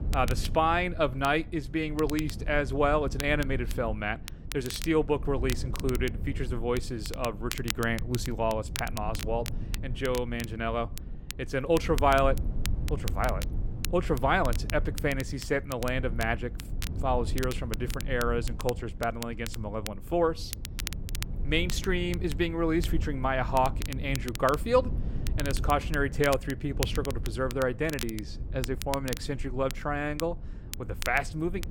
the Spine of Night is being released as well. It's an animated film. Matt, there's a steelbook release included. and features the voices of Richard E. Grant, Lucy Lawless, Patton Oswalt, and Joe Manganiello. It's an ultraviolet ultraviolet ultraviolet epic fantasy set in the land of magic f- follows heroes from a different eras and cultures battling against a malevolent force mainstream is being released featuring maya hawk and andrew garfield and as cautionary tale three people struggle to preserve their identities as they form an eccentric love triangle with the fast-moving